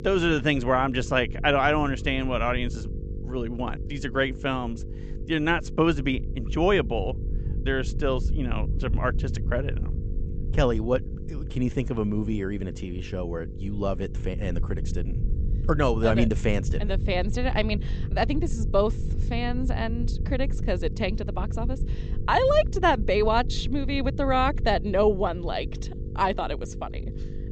Those are the things where I'm just like, I don't I don't understand what audiences Really want these are great films, they're not supposed to be enjoyable. There's still, you know, some artistic credit in them, Kelly. What can you think of a movie or even a TV show where you love it and the critics didn't? Or, no, love I mean, it. the fans didn't, and the fans didn't. I mean, I think this is both fans and critics because it tanked at the box office. I liked that Baywatch movie with The Rock that no one liked, I thought it was funny.